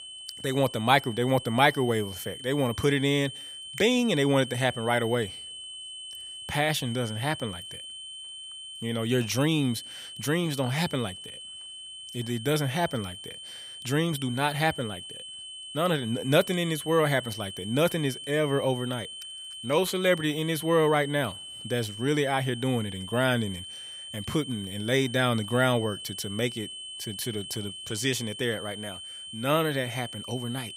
They want the micro they want the microwave effect. They want to put it in, bing, and they want it to happen right away. Passion doesn't happen like that. You know your dreams dreams don't happen like that. It it doesn't happen like that. Dreams do not happen like that. None of the, n- nothing in this world happens like that. Nothing is ever overnight. No celebrity in this world right now that's really out here doing it and grinding and and putting and laying down the groundwork to to make it to to the to the position that they're at right now. None of that happened